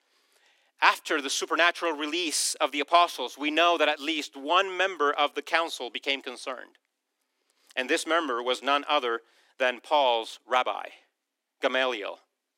After the supernatural release of the apostles, we know that at least one member of the council became concerned. And this member was none other than Paul's rabbi, Gamaliel.